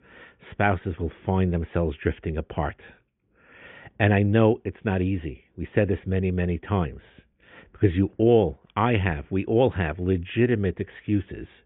spouses will find themselves drifting apart. And I know it's not easy. We said this many, many times because you all. I have. We all have legitimate excuses,